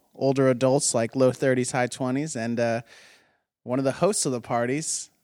older adults, like low thirties, high twenties, and uh one of the hosts of the parties.